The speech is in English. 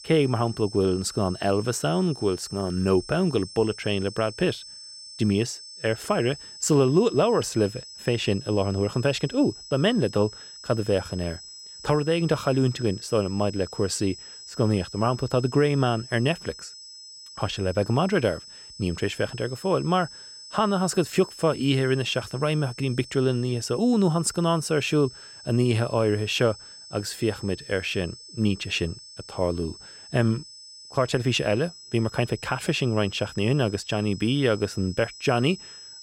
keig mar hampla gwyl an sgan Elva saun, gwyl sgan Nopa, un gwyl bullet train le Brad Pitt. Dimias, er fire, sa la lawer sliwe fesin a lor anhoor, chan feskint, ooh, la men le dol, ka da vech an air. Ta rr dhegin ta chalu un tuin, sa la maidle kursi sgan niach, da mar ta da grey man er Netflix. Hoche le vega madre darv, niam trish vech an dar mar Hanna has got fjuk for i here in the shacht the rain making victory in the so oh no hans can answer shul and the irish sho ags fjuk mit ershin nichishin atarlu um clarchet fish ella we were kind of catfishing rain shacht the in august jani b august and bert jani